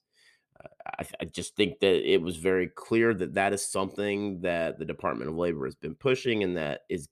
I, I just think that it was very clear that that is something that the Department of Labor has been pushing and that is